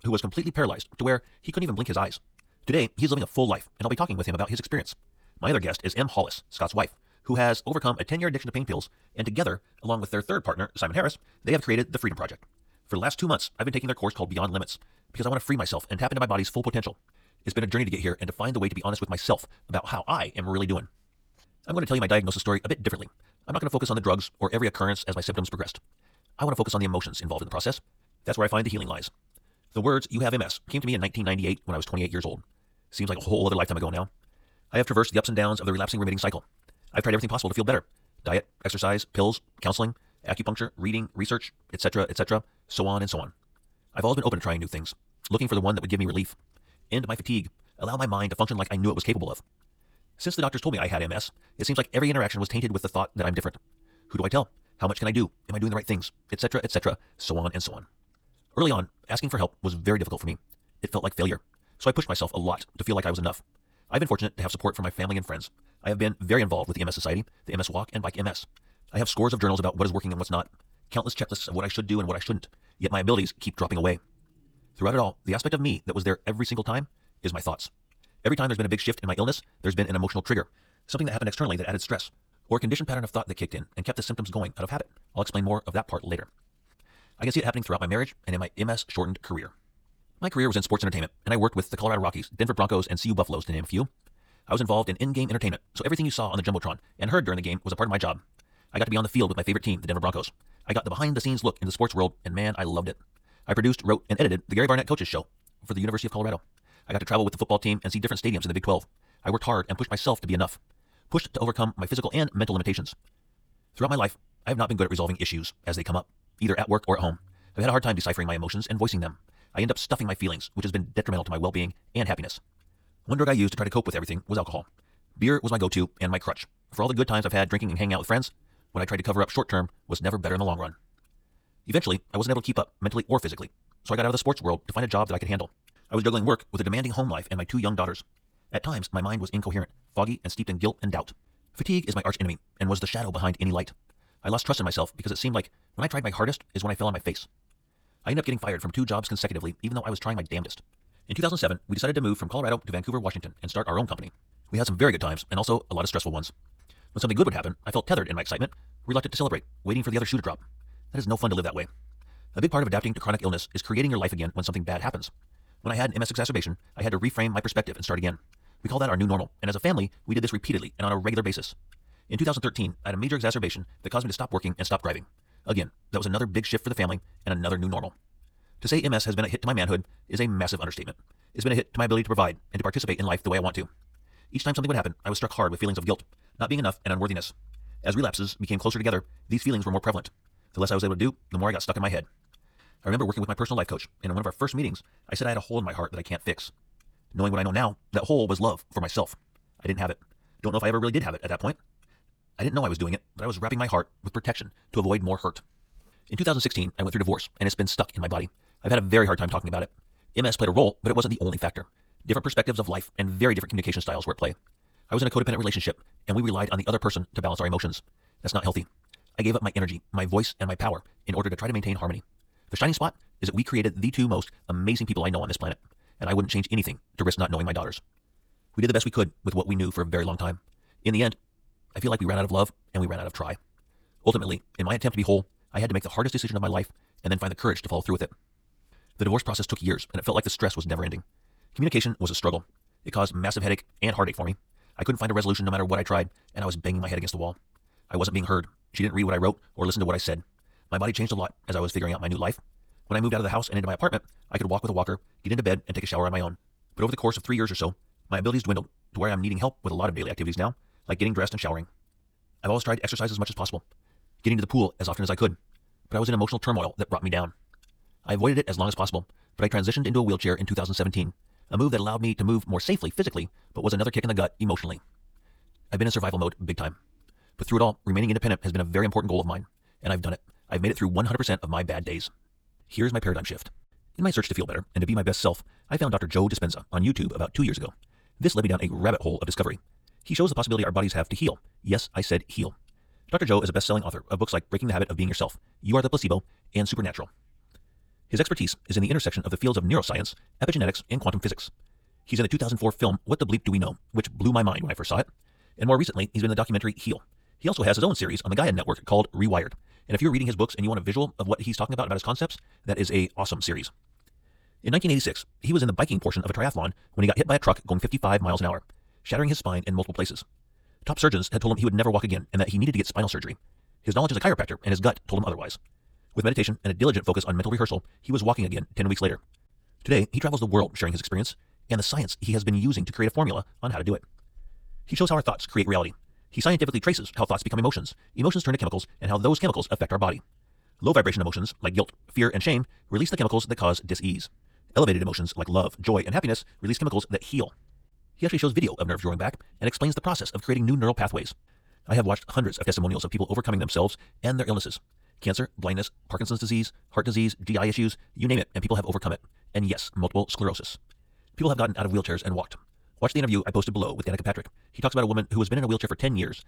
who was completely paralyzed to where he couldn't even blink his eyes. Today, he is living a full life, and I'll be talking with him about his experience. My other guest is M. Hollis, Scott's wife, who has overcome a 10 year addiction to pain pills, and together, Along with their third partner, Simon Harris, they have created the Freedom Project. For the last two months, I've been taking their course called Beyond Limits because I want to free myself and tap into my body's full potential. It's been a journey to get here and to find the way to be honest with myself about how I am really doing. I'm going to tell you my diagnosis story a bit differently. I'm not going to focus on the drugs or every occurrence as my symptoms progressed. I want to focus on the emotions involved in the process. That's where I find the healing lies. The words, you have MS, came to me in 1998 when I was 28 years old. Seems like a whole other lifetime ago now. I have traversed the ups and downs of the relapsing remitting cycle. I've tried everything possible to feel better diet, exercise, pills, counseling, acupuncture, reading, research, etc., etc., so on and so on. I've always been open to trying new things, looking for the one that would give me relief, end my fatigue, allow my mind to function like I knew it was capable of. Since the doctors told me I had MS, it seems like every interaction was tainted with the thought that I'm different. Who do I tell? How much can I do? Am I doing the right things? Etc., etc., so on and so on. Early on, asking for help was very difficult for me. It felt like failure. So I pushed myself a lot to feel like I was enough. I've been fortunate to have support from my family and friends. I have been very involved with the MS Society, the MS Walk, and Bike MS. I have scores of journals about what is working and what's not, countless checklists of what I should do and what I shouldn't, yet my abilities keep dropping away. Throughout it all, the aspect of me that was there every single time is my thoughts. Every time there's been a big shift in my illness, there's been an emotional trigger, something that happened externally that added stress, or a conditioned pattern of thought that kicked in and kept the symptoms going out of habit. I'll explain more of that part later. I can see it happening throughout my marriage and in my MS shortened career. My career was in sports entertainment, and I worked with the Colorado Rockies, Denver Broncos, and CU Buffaloes, to name a few. I was involved in in game entertainment, so everything you saw on the Jumbotron and heard during the game was a part of my job. I got to be on the field with my favorite team, the Denver Broncos. I got the behind the scenes look into the sports world, and man, I loved it. I produced, wrote, and edited the Gary Barnett Coaches Show for the University of Colorado. I got to travel with the football team and see different stadiums in the Big 12. I worked hard and pushed myself to be enough. Pushed to overcome my physical and mental limitations. Throughout my life, I have not been good at resolving issues as they come up, either at work or at home. I've had a hard time deciphering my emotions and voicing them. I end up stuffing my feelings, which has been detrimental to my well being and happiness. One drug I used to try to cope with everything was alcohol. Beer was my go to and my crutch. For all the good times I've had drinking and hanging out with friends, what I tried to cover up short term was never better in the long run. Eventually, I wasn't able to keep up mentally or physically, so I got out of the sports world to find a job that I could handle. I was juggling work with a demanding home life and my two young daughters. At times, my mind was incoherent, foggy, and steeped in guilt and doubt. Fatigue is my arch enemy and was the shadow behind any light. I lost trust in myself because it seemed like when I tried my hardest is when I fell on my face. I ended up getting fired from two jobs consecutively, even though I was trying my damnedest. In 2007, we decided to move from Colorado to Vancouver, Washington, and start our own company. We had some very good times, and also a lot of stressful ones. When something good would happen, I felt tethered in my excitement, reluctant to celebrate, waiting for the other shoe to drop. That is no fun to live that way. A big part of adapting to chronic illness is creating your life again when something bad happens. When I had an MS exacerbation, I had to reframe my perspective and start again. We call that our new normal, and as a family, we did this repeatedly and on a regular basis. In 2013, I had a major exacerbation that caused me to stop working and stop driving. Again, that was another big shift for the family and another new normal. To say MS has been a hit to my manhood is a massive understatement. It's been a hit to my ability to provide and to participate in life the way I want to. Each time something would happen, I was struck hard with feelings of guilt, not being enough, and unworthiness. As relapses became closer together, these feelings were more prevalent. The less I was able to do, the more I got stuck in my head. I remember working with my personal life coach, and in one of our first meetings, I said I had a hole in my heart that I can't fix. Knowing what I know now, that hole was love for myself. I didn't have it. Don't know if I ever really did have it at that point. I didn't know I was doing it, but I was wrapping my heart with protection to avoid more hurt. In 2016, I went through divorce, and it's been stuck in my body. I've had a very hard time talking about it. MS played a role, but it wasn't the only factor. Different perspectives of life and very different communication styles were at play. I was in a codependent relationship, and we relied on the other person to balance our emotions. That's not healthy. I gave up my energy, my voice, and my power in order to try to maintain harmony. The shining spot is that we created the two most amazing people I know on this planet, and I wouldn't change anything to risk not knowing my daughters. We did the best we could with what we knew for a very long time. In the end, I feel like we ran out of love and we ran out of try. Ultimately, in my attempt to be whole, I had to make the hardest decision of my life and then find the courage to follow through with it. The divorce process took years and it felt like the stress was never ending. Communication was a struggle. It caused massive headache and heartache for me. I couldn't find a resolution no matter what I tried, and I was banging my head against the wall. I wasn't being heard. She didn't read what I wrote or listen to what I said. My body changed a lot as I was figuring out my new life. When I moved out of the house and into my apartment, I could walk with a walker, get into bed, and take a shower on my own. But over the course of three years or so, my abilities dwindled to where I'm needing help with a lot of daily activities now, like getting dressed and showering. I've always tried to exercise as much as possible, getting to the pool as often as I could, but I was in emotional turmoil that brought me down. I avoided it as long as possible, but I transitioned into a wheelchair in 2017, a move that allowed me to move more safely physically, but was another kick in the gut emotionally. I've been in survival mode big time, but through it all, remaining independent has been a very important goal of mine. And I've done it. I've made it through 100% of my bad days. Here's my paradigm shift. In my search to feel better and to be my best self, I found Dr. Joe Dispenza on YouTube about two years ago. This led me down a rabbit hole of discovery. He shows the possibility our bodies have to heal. Yes, I said heal. Dr. Joe is a best selling author of books like Breaking the Habit of Being Yourself, You Are the Placebo, and supernatural. His expertise is in the intersection of the fields of neuroscience, epigenetics, and quantum physics. He's in the 2004 film What the Bleep Do We Know, which blew my mind when I first saw it. And more recently, he's been in the documentary Heal. He also has his own series on the Gaia Network called Rewired. And if you're reading his books and you want a visual of what he's talking about about his concepts, that is a awesome series in 1986 he was in the biking portion of a triathlon when he got hit by a truck going 55 miles an hour shattering his spine in multiple places top surgeons had told him he would never walk again and that he needed to get spinal surgery his knowledge as a chiropractor and his gut told him otherwise with meditation and a diligent focus on mental rehearsal he was walking again ten weeks later. Today, he travels the world sharing his experience and the science he has been using to create a formula on how to do it. He shows how our thoughts create reality. He scientifically traces how thoughts become emotions, emotions turn to chemicals, and how those chemicals affect our body. Low vibration emotions like guilt, fear, and shame release the chemicals that cause disease. Elevated emotions like love, joy, and happiness Release chemicals that heal. He actually shows video of nerves growing back and explains the process of creating new neural pathways. I have watched hundreds of testimonials of people overcoming themselves and their illnesses cancer, blindness, Parkinson's disease, heart disease, GI issues you name it, and people have overcome it. And yes, multiple sclerosis. People have gotten out of wheelchairs and walked. Watch the interview I posted below with Danica Patrick. He talks about a woman who has been in a wheelchair for 10 years,